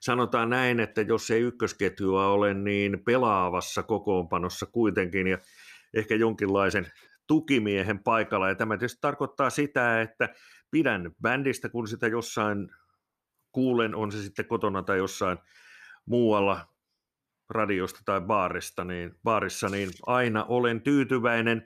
sanotaan näin, että jos ei ykkösketjua olen, niin pelaavassa kokoonpanossa kuitenkin ja ehkä jonkinlaisen tukimiehen paikalla. Ja tämä tietysti tarkoittaa sitä, että pidän bändistä, kun sitä jossain kuulen, on se sitten kotona tai jossain muualla radiosta tai baarista, niin baarissa, niin aina olen tyytyväinen.